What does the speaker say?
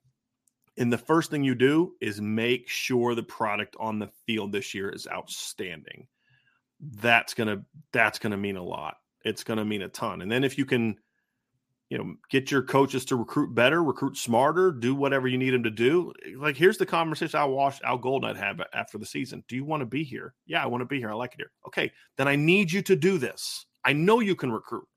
And the first thing you do is make sure the product on the field this year is outstanding. That's gonna that's gonna mean a lot. It's gonna mean a ton. And then if you can, you know, get your coaches to recruit better, recruit smarter, do whatever you need them to do. Like here's the conversation I watched Al Gold, i have after the season. Do you want to be here? Yeah, I want to be here. I like it here. Okay, then I need you to do this. I know you can recruit.